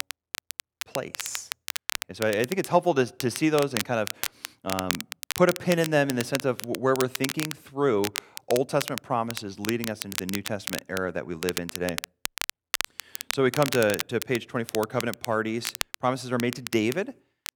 place and so I think it's helpful to, to see those and kind of um, Put a pin in them in the sense of where we're thinking through Old Testament promises leading us into the New Testament era that we live in today. So we come to, to page 24, covenant parties. Promises are made to David.